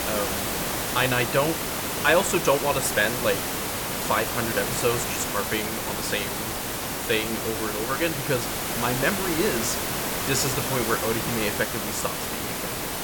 um and i don't i also don't want to spend like 500 episodes just harping on the same thing over and over again because my memory is this is the point where odohime effectively stops being a character